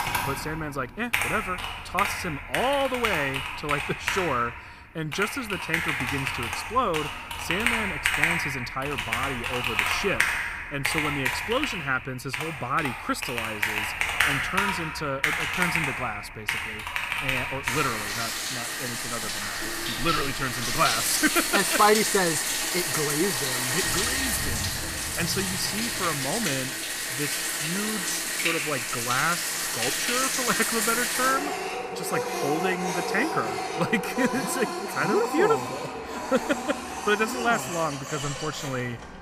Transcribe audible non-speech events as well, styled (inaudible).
But Sandman's like eh, whatever. Tosses him all the way to like the shore, and just as the tanker begins to explode, Sandman expands his entire body over the ship, and so when the explosion happens, his whole body crystallizes and turns into or, uh, turns into glass, basically, and, or literally, not not anything other than that. It, he literally turns into glass. And (laughs) Spidey says, "It glazed him. It glazed him." And so you see for a moment. This huge sort of like glass sculpture, for lack of a better term, just like holding the tanker. Like it's, yeah, like it's kind beautiful. of beautiful. (laughs) but it doesn't yeah. last long because unfortunately